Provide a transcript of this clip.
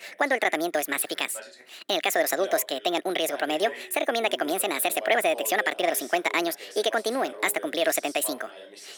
cuando el tratamiento es más eficaz. En el caso de los adultos que tengan un riesgo promedio, se recomienda que comiencen a hacerse pruebas de detección a partir de los 50 años y que continúen hasta cumplir los 75.